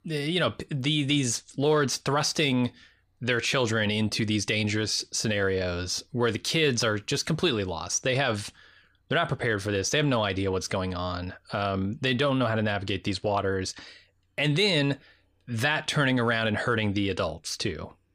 you know, the these lords thrusting their children into these dangerous scenarios where the kids are just completely lost. They have they're not prepared for this. They have no idea what's going on. Um, they don't know how to navigate these waters. And then that turning around and hurting the adults too.